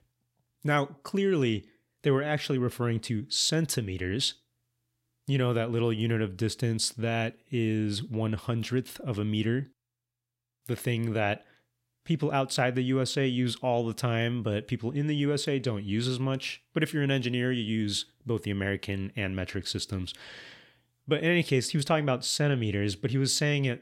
Now, clearly, they were actually referring to centimeters. You know, that little unit of distance that is one hundredth of a meter. The thing that people outside the USA use all the time, but people in the USA don't use as much. But if you're an engineer, you use both the American and metric systems but in any case he was talking about centimeters but he was saying it